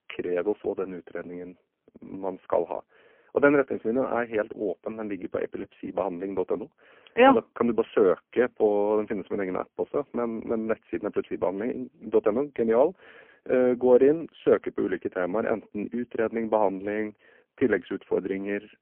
krev å få den utredningen man skal ha. Og Den retningslinjen er helt åpen. Den ligger på epilepsibehandling.no. Ja. Og Da kan du bare søke på Den finnes som en egen app også, men, men nettsiden epilepsibehandling.no, genial, uh, går inn, søker på ulike temaer. Enten utredning, behandling, tilleggsutfordringer,